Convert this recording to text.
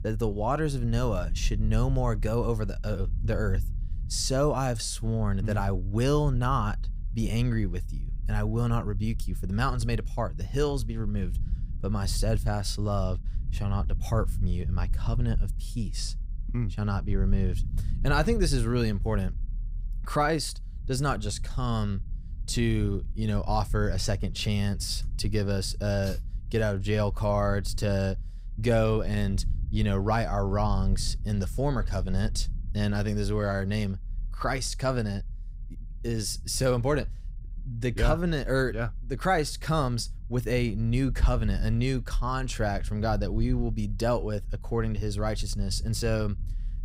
that the waters of Noah should no more go over the uh, the earth, so I have sworn mm. that I will not be angry with you, and I will not rebuke you. For the mountains may depart, the hills be removed, but my steadfast love shall not depart from you, and my covenant of peace mm. shall not be removed. And I think this is really important. Christ does not just come to you know offer a second chance to give us uh get out of jail cards to go and you know right our wrongs in the former covenant and i think this is where our name christ covenant is so important the yeah. covenant or yeah. the christ comes with a new covenant a new contract from god that we will be dealt with according to his righteousness and so